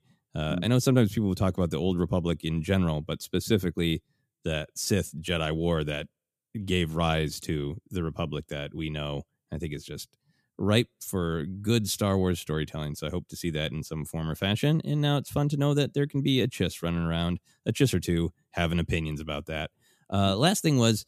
Uh, mm-hmm. I know sometimes people will talk about the old Republic in general, but specifically that Sith Jedi war that gave rise to the Republic that we know. I think it's just ripe for good Star Wars storytelling. So I hope to see that in some form or fashion. And now it's fun to know that there can be a chiss running around, a chiss or two having opinions about that. Uh, last thing was